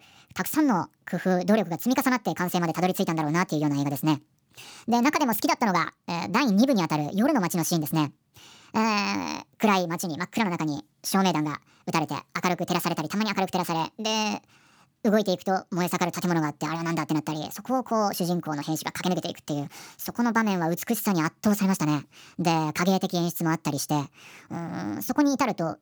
、たくさんの工夫、努力が積み重なって完成までたどり着いたんだろうな、っていうような映画ですね。で、中でも好きだったのが、えー、第2部にあたる夜の街のシーンですね。えー、暗い街に、真っ暗の中に、照明弾が、撃たれて、明るく照らされたり、たまに明るく照らされ、で、動いていくと、燃え盛る建物があって、あれはなんだってなったり、そこをこう、主人公の兵士が駆け抜けていくっていう、そこの場面は美しさに圧倒されましたね。で、影的演出もあったりして、うん、そこに至ると